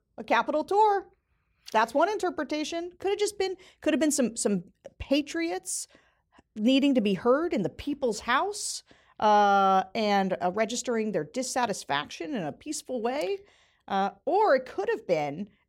a capital tour. That's one interpretation. could have just been could have been some some patriots needing to be heard in the people's house. Uh, and uh, registering their dissatisfaction in a peaceful way, uh, or it could have been